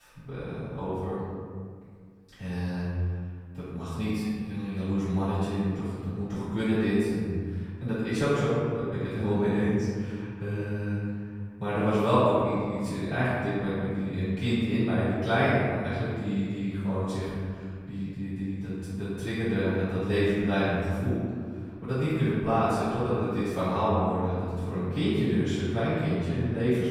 uh, over. Uh, dat mag niet, jaloers mannetje. Je moet toch, dat moet toch kunnen, dit. En, en dat is ook zo, daar ben ik het helemaal mee eens. Uh, maar er was wel ook iets in, eigenlijk die, die, een kind in mij, die kleine eigenlijk, die, die gewoon zich, die, die, die, die, dat, dat triggerde dat levensbedreigende gevoel. Maar dat niet kunnen plaatsen totdat ik dat dit verhaal hoorde: dat het voor een kindje, dus een klein kindje,